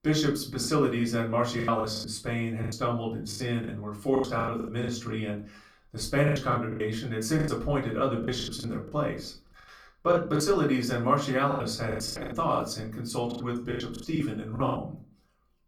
Bishops Basilides and Martialis in Spain had stumbled in sin and were forced out of the ministry, and the Spanish congregation had since appointed other bishops in their place. But Basilides and Martialis had second thoughts and consulted with Bishop Stephen in Rome.